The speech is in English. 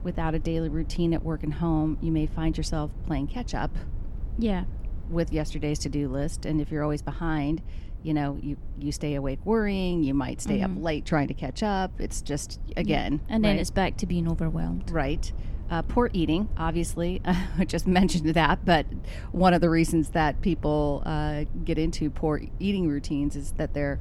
without a daily routine at work and home. You may find yourself playing catch up yeah. with yesterday's to do list. And if you're always behind, you know, you, you stay awake worrying, you might stay mm-hmm. up late trying to catch up. It's just again, yeah. and right? then it's back to being overwhelmed, right? Uh, poor eating, obviously I just mentioned that. But one of the reasons that people, uh, get into poor eating routines is that they're